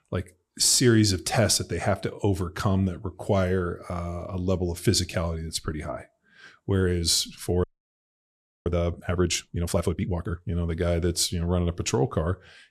like series of tests that they have to overcome that require uh, a level of physicality that's pretty high whereas for the average you know flat-foot beat walker you know the guy that's you know running a patrol car